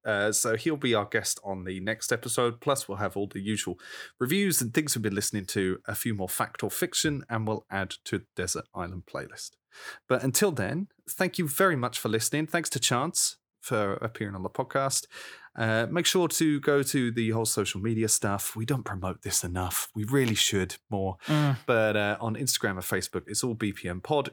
Uh, so he'll be our guest on the next episode. Plus, we'll have all the usual reviews and things we've we'll been listening to, a few more fact or fiction, and we'll add to the desert island playlist. But until then, thank you very much for listening. Thanks to chance. Uh, appearing on the podcast uh make sure to go to the whole social media stuff we don't promote this enough we really should more mm. but uh, on instagram or facebook it's all bpm pod